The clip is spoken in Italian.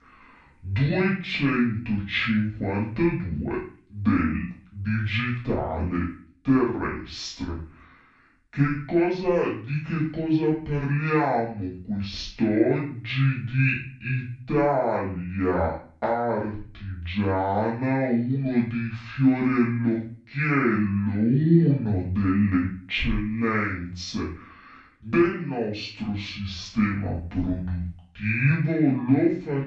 252 del Digitale Terrestre. Che cosa, di che cosa parliamo quest'oggi? Di Italia artigiana, uno dei fiori all'occhiello, uno delle eccellenze del nostro sistema produttivo. Lo